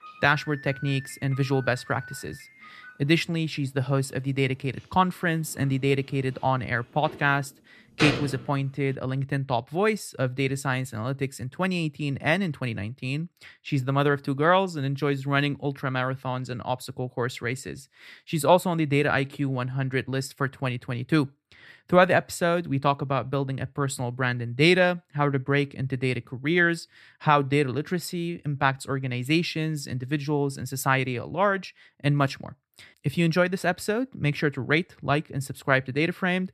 dashboard techniques and visual best practices Additionally, she's the host of the dedicated conference and the dedicated on air podcast. Kate was appointed a LinkedIn top voice of data science analytics in 2018 and in 2019. She's the mother of two girls and enjoys running ultra marathons and obstacle course races. She's also on the data IQ 100 list for 2022. Throughout the episode, we talk about building a personal brand in data, how to break into data careers, how data literacy impacts organizations, individuals, and society at large, and much more. If you enjoyed this episode, make sure to rate, like, and subscribe to DataFramed,